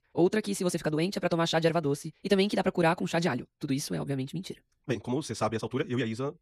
Outra, que se você ficar doente é para tomar chá de erva doce. E também que dá para curar com chá de alho. Tudo isso é obviamente mentira. Bem, como você sabe a essa altura, eu e a Isa,